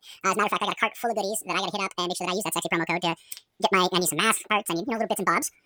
Uh, as a matter of fact, I got a cart full of goodies that I got to hit up and make sure that I use that sexy promo code to get my. I need some mask parts. I need you know little bits and bobs.